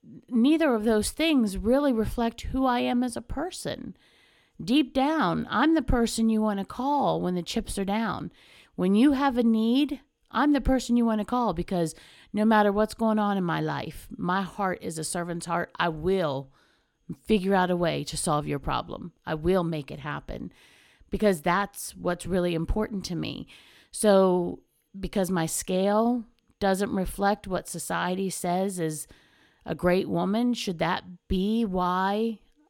neither of those things really reflect who I am as a person. Deep down, I'm the person you want to call when the chips are down. When you have a need, I'm the person you want to call because no matter what's going on in my life, my heart is a servant's heart. I will figure out a way to solve your problem. I will make it happen because that's what's really important to me. So, because my scale doesn't reflect what society says is a great woman, should that be why